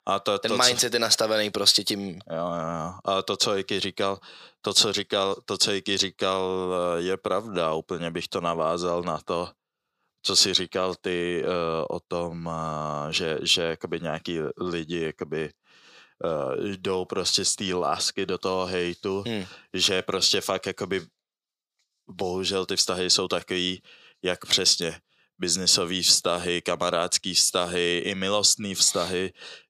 A to, to, Ten mindset co... je nastavený prostě tím. Jo, jo, jo, A to, co Iky říkal, to, co říkal, to, co Iky říkal, je pravda. Úplně bych to navázal na to, co si říkal ty o tom, že, že jakoby nějaký lidi jakoby jdou prostě z té lásky do toho hejtu, hmm. že prostě fakt jakoby bohužel ty vztahy jsou takový, jak přesně Biznisové vztahy, kamarádské vztahy, i milostné vztahy,